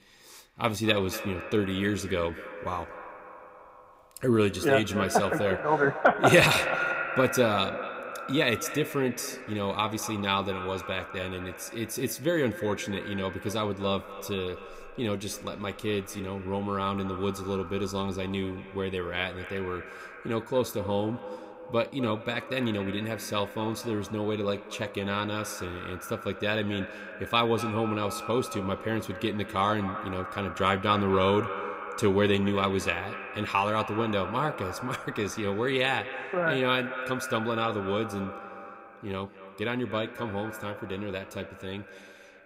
obviously that was you know 30 years ago. Wow, I really just yeah. aged myself there. <older. laughs> yeah. But uh, yeah, it's different, you know. Obviously, now than it was back then, and it's it's it's very unfortunate, you know, because I would love to, you know, just let my kids, you know, roam around in the woods a little bit as long as I knew where they were at and that they were, you know, close to home. But you know, back then, you know, we didn't have cell phones, so there was no way to like check in on us and, and stuff like that. I mean, if I wasn't home when I was supposed to, my parents would get in the car and you know kind of drive down the road. To where they knew I was at, and holler out the window, Marcus Marcus, you know where are you at? Right. And, you know I'd come stumbling out of the woods, and you know get on your bike, come home, it's time for dinner, that type of thing,